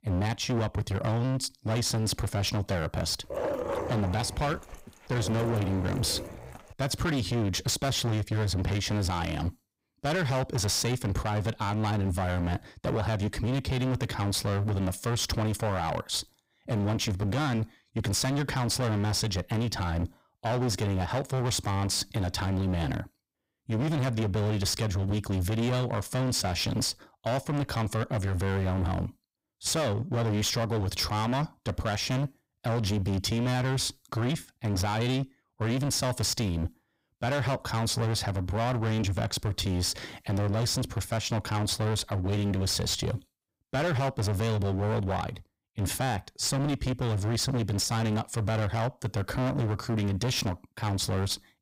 and match you up with your own licensed professional therapist. And the best part? There's no waiting rooms. That's pretty huge, especially if you're as impatient as I am. BetterHelp is a safe and private online environment that will have you communicating with a counselor within the first 24 hours. And once you've begun, you can send your counselor a message at any time, always getting a helpful response in a timely manner. You even have the ability to schedule weekly video or phone sessions, all from the comfort of your very own home. So, whether you struggle with trauma, depression, LGBT matters, grief, anxiety, or even self esteem, BetterHelp counselors have a broad range of expertise and their licensed professional counselors are waiting to assist you. BetterHelp is available worldwide. In fact, so many people have recently been signing up for BetterHelp that they're currently recruiting additional counselors